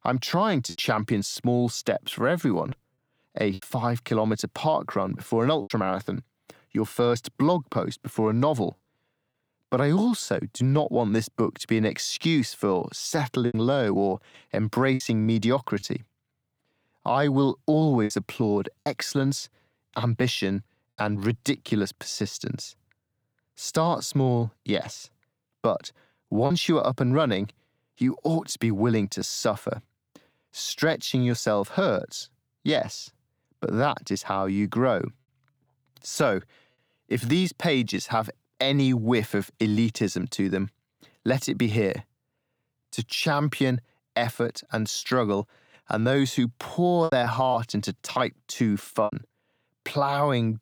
I'm trying to champion small steps for everyone a five kilometre park run before an ultramarathon, your first blog post before a novel. But I also do not want this book to be an excuse for settling low or embracing mediocrity. I will always applaud excellence, ambition, and ridiculous persistence. Start small, yes, but once you are up and running, you ought to be willing to suffer. Stretching yourself hurts, yes, but that is how you grow. So, if these pages have any Any whiff of elitism to them, let it be here. To champion effort and struggle and those who pour their heart into type 2 fun, ploughing